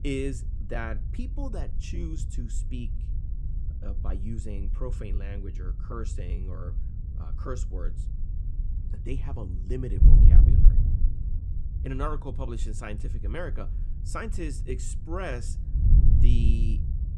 is that people that choose to speak uh, by using profane language or cursing or uh, curse words, that they have a limited vocabulary. In an article published in Scientific America, scientists expressed the